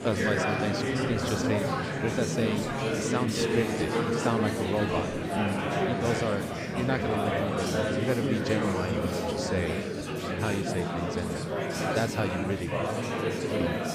That's okay. why sometimes things just say, there's that saying, it sounds scripted. You sound like a robot. Mm. You, those are, you're not going to win anybody over. You got to right. be genuine in what you say and how you say things and that's how you really you